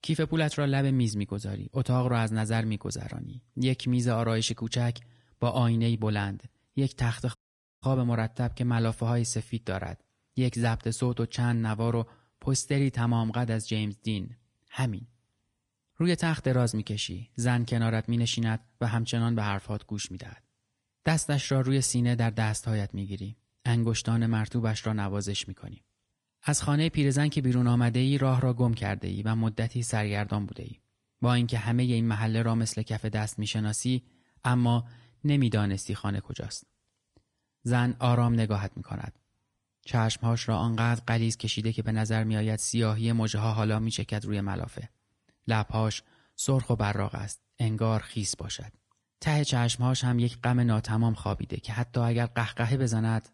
کیف پولت را لب میز میگذاری اتاق را از نظر میگذرانی یک میز آرایش کوچک با آینه بلند یک تخت خواب مرتب که ملافه های سفید دارد یک ضبط صوت و چند نوار و پستری تمام قد از جیمز دین همین روی تخت دراز میکشی زن کنارت مینشیند و همچنان به حرفات گوش میدهد دستش را روی سینه در دستهایت میگیری انگشتان مرتوبش را نوازش میکنیم از خانه پیرزن که بیرون آمده ای راه را گم کرده ای و مدتی سرگردان بوده ای. با اینکه همه این محله را مثل کف دست می شناسی اما نمیدانستی خانه کجاست. زن آرام نگاهت می کند. چشمهاش را آنقدر قلیز کشیده که به نظر می آید سیاهی موجه ها حالا می چکد روی ملافه. لبهاش سرخ و براغ است. انگار خیس باشد. ته چشمهاش هم یک غم ناتمام خوابیده که حتی اگر قهقه بزند